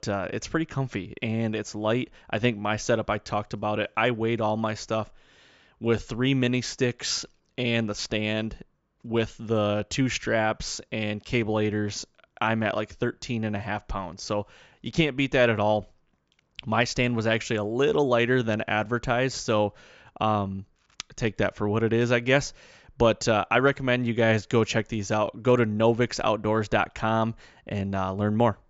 uh, it's pretty comfy and it's light. I think my setup, I talked about it. I weighed all my stuff with three mini sticks and the stand with the two straps and cableators. I'm at like 13 and a half pounds. So you can't beat that at all. My stand was actually a little lighter than advertised, so um, take that for what it is, I guess. But uh, I recommend you guys go check these out, go to novixoutdoors.com and uh, learn more.